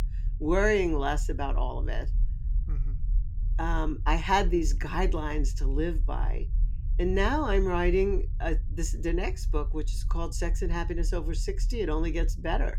worrying less about all of it. Mm-hmm. Um, I had these guidelines to live by and now i'm writing a, this, the next book which is called sex and happiness over 60 it only gets better